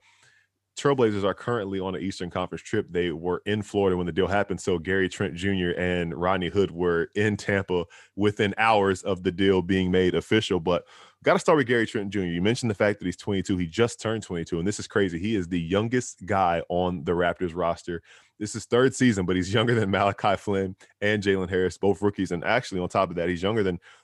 Trailblazers are currently on an Eastern Conference trip. They were in Florida when the deal happened. So Gary Trent Jr. and Rodney Hood were in Tampa within hours of the deal being made official. But Got to start with Gary Trenton Jr. You mentioned the fact that he's 22. He just turned 22, and this is crazy. He is the youngest guy on the Raptors roster. This is third season, but he's younger than Malachi Flynn and Jalen Harris, both rookies. And actually, on top of that, he's younger than